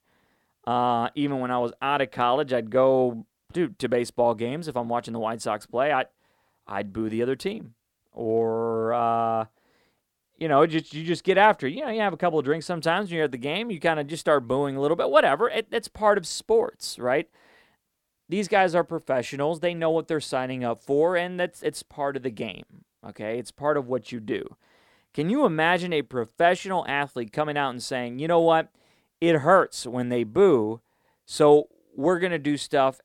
Uh, even when I was out of college, I'd go to-, to baseball games if I'm watching the White Sox play. I. I'd boo the other team, or uh, you know, just you just get after. You know, you have a couple of drinks sometimes when you're at the game. You kind of just start booing a little bit. Whatever, it, it's part of sports, right? These guys are professionals. They know what they're signing up for, and that's it's part of the game. Okay, it's part of what you do. Can you imagine a professional athlete coming out and saying, "You know what? It hurts when they boo, so we're gonna do stuff